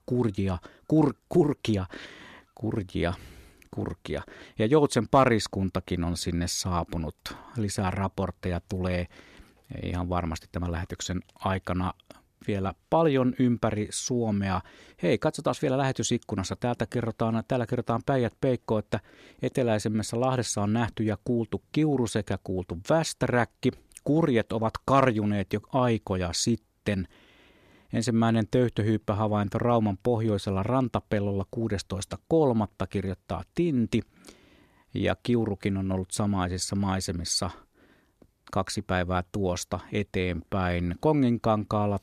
kurjia, kur, kurkia kurjia, kurkia. Ja Joutsen pariskuntakin on sinne saapunut. Lisää raportteja tulee ihan varmasti tämän lähetyksen aikana vielä paljon ympäri Suomea. Hei, katsotaan vielä lähetysikkunassa. Täältä kerrotaan, täällä kerrotaan päijät peikko, että eteläisemmässä Lahdessa on nähty ja kuultu kiuru sekä kuultu västäräkki. Kurjet ovat karjuneet jo aikoja sitten. Ensimmäinen töyhtöhyyppähavainto Rauman pohjoisella rantapellolla 16.3. kirjoittaa Tinti. Ja Kiurukin on ollut samaisessa maisemissa kaksi päivää tuosta eteenpäin. Kongin kankaalla